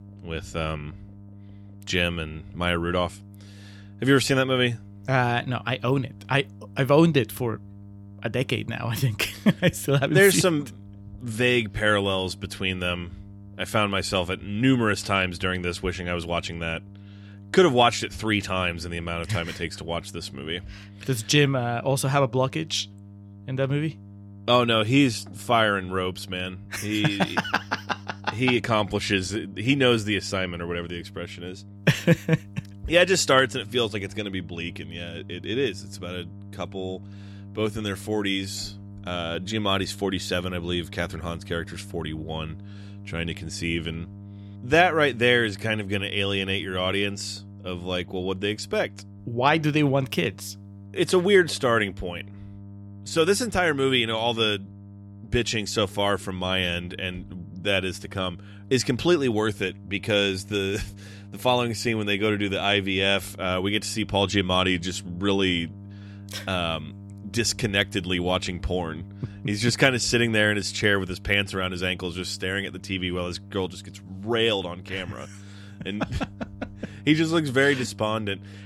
with um, Jim and Maya Rudolph. Have you ever seen that movie? Uh, No, I own it. I I've owned it for a decade now. I think I still have. There's some vague parallels between them. I found myself at numerous times during this wishing I was watching that. Could have watched it three times in the amount of time it takes to watch this movie. Does Jim uh, also have a blockage in that movie? Oh no, he's firing ropes, man. He he accomplishes. He knows the assignment or whatever the expression is. Yeah, it just starts and it feels like it's gonna be bleak, and yeah, it, it is. It's about a couple both in their forties. Uh Giamatti's forty seven, I believe. Catherine Hahn's character's forty one, trying to conceive, and that right there is kind of gonna alienate your audience of like, well, what'd they expect? Why do they want kids? It's a weird starting point. So this entire movie, you know, all the bitching so far from my end and that is to come is completely worth it because the the following scene when they go to do the IVF, uh, we get to see Paul Giamatti just really um disconnectedly watching porn. He's just kinda sitting there in his chair with his pants around his ankles, just staring at the TV while his girl just gets railed on camera. And he just looks very despondent.